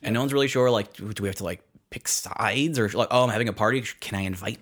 and no one's really sure. Like, do we have to like pick sides, or like, oh, I'm having a party, can I invite